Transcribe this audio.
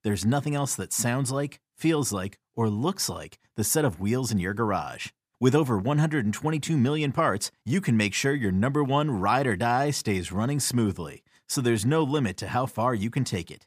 There's nothing else that sounds like, feels like, or looks like the set of wheels in your garage. With over 122 million parts, you can make sure your number one ride or die stays running smoothly, so there's no limit to how far you can take it.